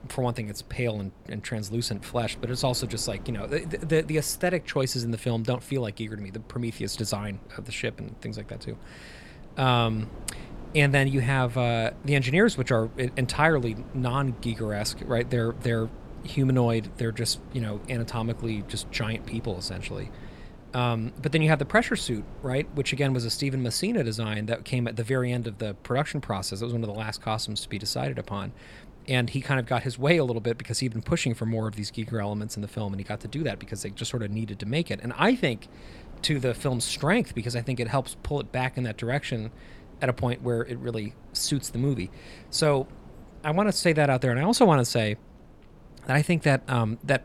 for one thing, it's pale and, and translucent flesh, but it's also just like you know the the, the aesthetic choices in the film don't feel like Giger to me. The Prometheus design of the ship and things like that too. Um, and then you have uh, the engineers, which are entirely non Giger esque, right? They're they're humanoid. They're just you know anatomically just giant people essentially. Um, but then you have the pressure suit, right? Which again was a Stephen Messina design that came at the very end of the production process. It was one of the last costumes to be decided upon. And he kind of got his way a little bit because he'd been pushing for more of these geeker elements in the film, and he got to do that because they just sort of needed to make it. And I think to the film's strength because I think it helps pull it back in that direction at a point where it really suits the movie. So I want to say that out there, and I also want to say that I think that um, that